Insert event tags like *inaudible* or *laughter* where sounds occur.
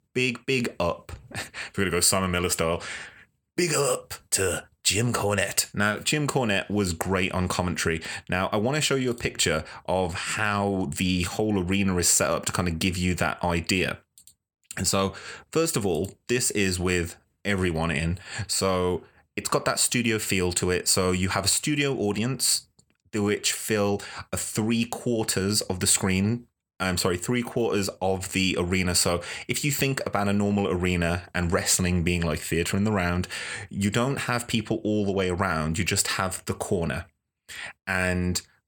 big big up. *laughs* We're gonna go Simon Miller style. Big up to. Jim Cornette. Now, Jim Cornette was great on commentary. Now I want to show you a picture of how the whole arena is set up to kind of give you that idea. And so, first of all, this is with everyone in. So it's got that studio feel to it. So you have a studio audience which fill a three-quarters of the screen. I'm sorry, three quarters of the arena. So, if you think about a normal arena and wrestling being like theater in the round, you don't have people all the way around, you just have the corner. And